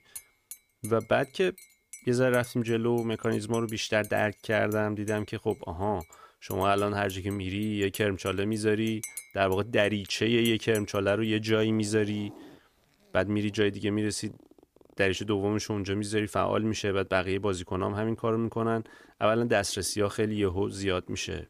و بعد که یه ذره رفتیم جلو ها رو بیشتر درک کردم دیدم که خب آها شما الان هر جایی که میری یه کرمچاله میذاری در واقع دریچه یه کرمچاله رو یه جایی میذاری بعد میری جای دیگه میرسی دریچه دومش اونجا میذاری فعال میشه بعد بقیه بازیکنام هم همین کارو میکنن اولا دسترسی ها خیلی یهو یه زیاد میشه